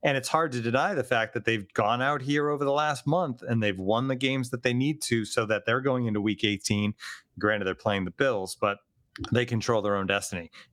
and it's hard to deny the fact that they've gone out here over the last month and they've won the games that they need to so that they're going into week 18 granted they're playing the bills but they control their own destiny